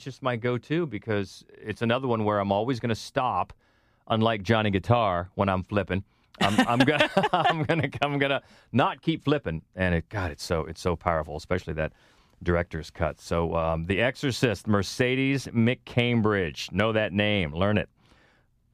just my go-to because it's another one where I'm always going to stop. Unlike Johnny Guitar, when I'm flipping, I'm, I'm, gonna, I'm gonna, I'm gonna, not keep flipping. And it, God, it's so, it's so powerful, especially that director's cut. So, um, The Exorcist, Mercedes McCambridge, know that name, learn it.